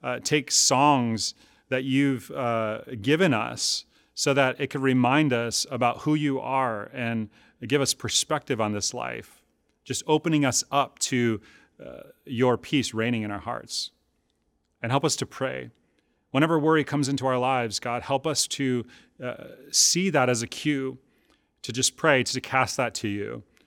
take songs that you've uh, given us so that it can remind us about who you are and give us perspective on this life, just opening us up to uh, your peace reigning in our hearts. And help us to pray. Whenever worry comes into our lives, God, help us to uh, see that as a cue to just pray to cast that to you.